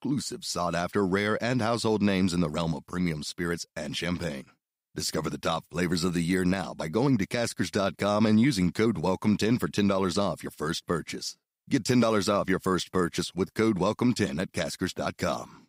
sought after, rare, and household names in the realm of premium spirits and champagne. Discover the top flavors of the year now by going to Caskers.com and using code WELCOME10 for $10 off your first purchase. Get $10 off your first purchase with code WELCOME10 at Caskers.com.